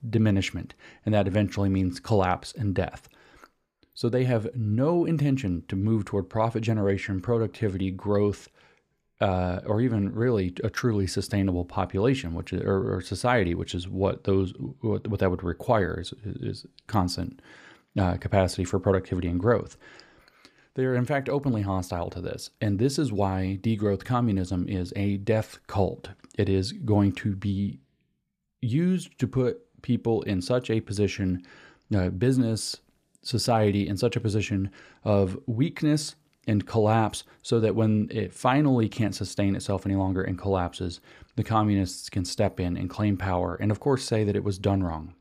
diminishment and that eventually means collapse and death. So they have no intention to move toward profit generation, productivity, growth. Uh, or even really a truly sustainable population, which or, or society, which is what those what, what that would require is, is constant uh, capacity for productivity and growth. They are in fact openly hostile to this, and this is why degrowth communism is a death cult. It is going to be used to put people in such a position, uh, business society in such a position of weakness. And collapse so that when it finally can't sustain itself any longer and collapses, the communists can step in and claim power and, of course, say that it was done wrong.